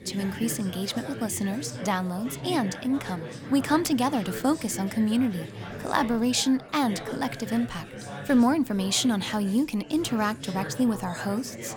to increase engagement with listeners, downloads, and income. We come together to focus on community, collaboration, and collective impact. For more information on how you can interact directly with our hosts,